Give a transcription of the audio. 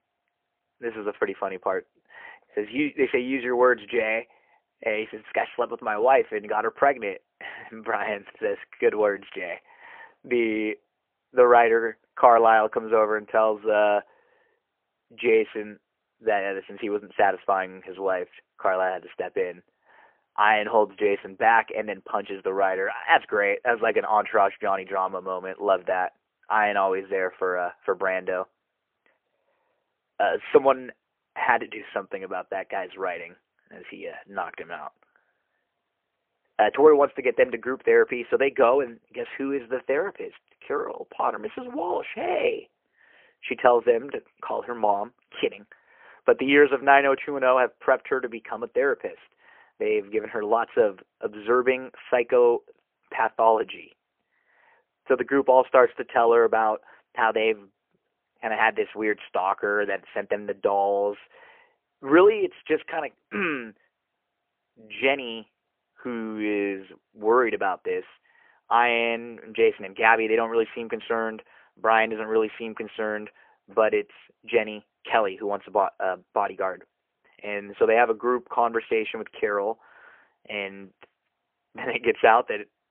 This is a pretty funny part. He says you. They say use your words, Jay. And he says, "This guy slept with my wife and got her pregnant." And Brian says, "Good words, Jay." The the writer Carlisle comes over and tells uh Jason. That uh, since he wasn't satisfying his wife, Carla had to step in. Ian holds Jason back and then punches the writer. That's great. That's like an entourage Johnny drama moment. Love that. Ian always there for uh, for Brando. Uh someone had to do something about that guy's writing as he uh, knocked him out. Uh, Tori wants to get them to group therapy, so they go and guess who is the therapist? Carol Potter, Mrs. Walsh, hey. She tells them to call her mom. Kidding. But the years of nine oh two and oh have prepped her to become a therapist. They've given her lots of observing psychopathology. So the group all starts to tell her about how they've kind of had this weird stalker that sent them the dolls. Really, it's just kind of Jenny, who is worried about this. Ian, Jason, and Gabby—they don't really seem concerned. Brian doesn't really seem concerned. But it's Jenny. Kelly, who wants a, bo- a bodyguard. And so they have a group conversation with Carol. And then it gets out that